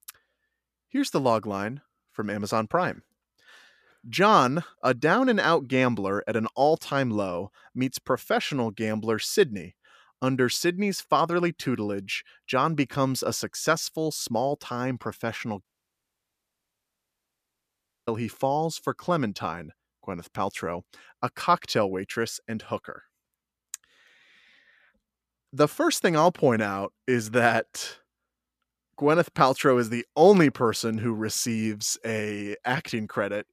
Here's the log line from Amazon Prime John, a down and out gambler at an all time low, meets professional gambler Sidney. Under Sidney's fatherly tutelage, John becomes a successful small time professional until he falls for Clementine gwyneth paltrow a cocktail waitress and hooker the first thing i'll point out is that gwyneth paltrow is the only person who receives a acting credit